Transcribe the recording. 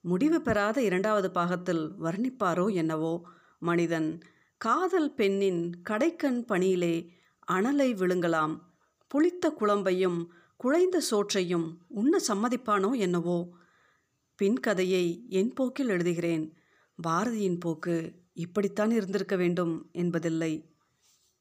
முடிவு பெறாத இரண்டாவது பாகத்தில் வர்ணிப்பாரோ என்னவோ மனிதன் காதல் பெண்ணின் கடைக்கண் பணியிலே அனலை விழுங்கலாம் புளித்த குழம்பையும் குழைந்த சோற்றையும் உன்ன சம்மதிப்பானோ என்னவோ பின் கதையை என் போக்கில் எழுதுகிறேன் பாரதியின் போக்கு இப்படித்தான் இருந்திருக்க வேண்டும் என்பதில்லை